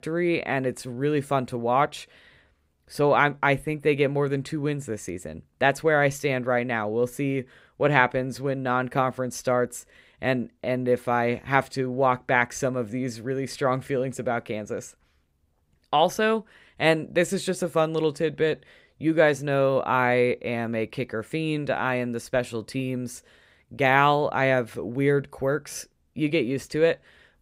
and it's really fun to watch. So I'm, I think they get more than two wins this season. That's where I stand right now. We'll see what happens when non-conference starts, and and if I have to walk back some of these really strong feelings about Kansas. Also, and this is just a fun little tidbit. You guys know I am a kicker fiend. I am the special teams gal i have weird quirks you get used to it